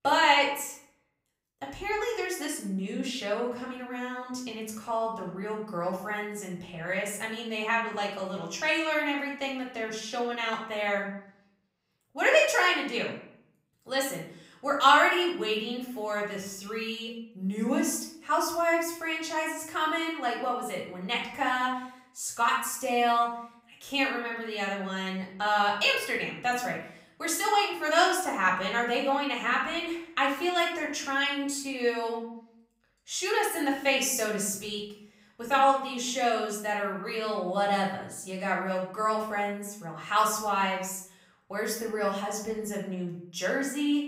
But apparently, there's this new show coming around and it's called The Real Girlfriends in Paris. I mean, they have like a little trailer and everything that they're showing out there. What are they trying to do? Listen, we're already waiting for the three newest Housewives franchises coming. Like, what was it? Winnetka, Scottsdale. I can't remember the other one. Uh, Amsterdam. That's right. We're still waiting for those to happen. Are they going to happen? I feel like they're trying to shoot us in the face, so to speak, with all of these shows that are real whatevers. You got real girlfriends, real housewives. Where's the real husbands of New Jersey?